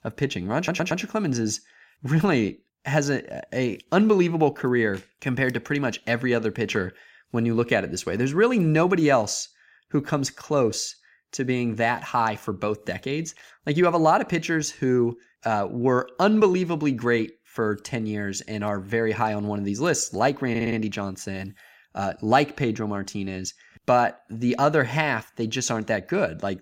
of pitching. Roger Clemens is really has an unbelievable career compared to pretty much every other pitcher when you look at it this way. There's really nobody else who comes close to being that high for both decades. Like, you have a lot of pitchers who uh, were unbelievably great for 10 years and are very high on one of these lists, like Randy Johnson, uh, like Pedro Martinez. But the other half, they just aren't that good.